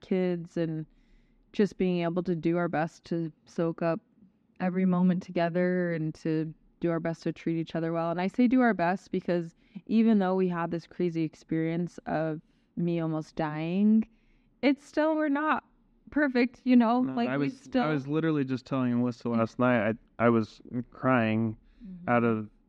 kids and just being able to do our best to soak up every moment together and to do our best to treat each other well and i say do our best because even though we had this crazy experience of me almost dying. It's still we're not perfect, you know. No, like I was, we still. I was literally just telling Alyssa last yeah. night. I I was crying mm-hmm. out of